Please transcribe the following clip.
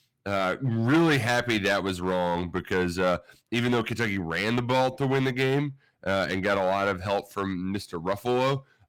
really happy that was wrong because uh, even though kentucky ran the ball to win the game uh, and got a lot of help from Mr. Ruffalo. Uh,